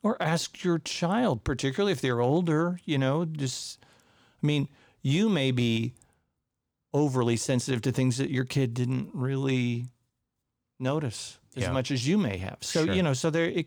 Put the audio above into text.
Or ask your child, particularly if they're older. You know, just, I mean, you may be overly sensitive to things that your kid didn't really. Notice as yeah. much as you may have so sure. you know so there it,